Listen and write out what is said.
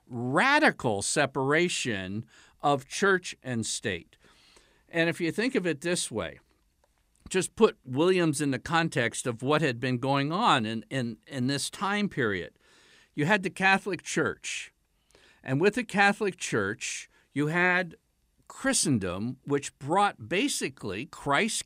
radical separation of church and state. And if you think of it this way, just put Williams in the context of what had been going on in, in, in this time period. You had the Catholic Church, and with the Catholic Church, you had Christendom, which brought basically